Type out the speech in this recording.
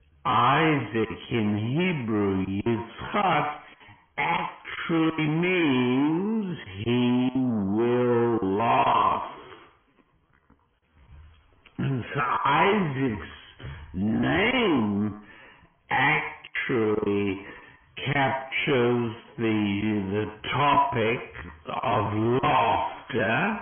Isaac in Hebrew, Yitzchak, actually means he will laugh. And so Isaac's name actually captures the the topic of laughter,